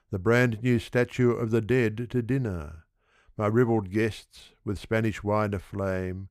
the brand new statue of the dead to dinner. My ribald guests, with Spanish wine aflame,